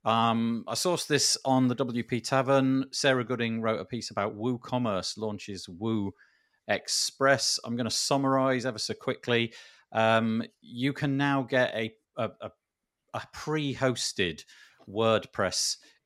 I sourced this on the WP Tavern. Sarah Gooding wrote a piece about Woo Commerce launches Woo Express. I'm going to summarize ever so quickly. Um, you can now get a a, a pre-hosted wordpress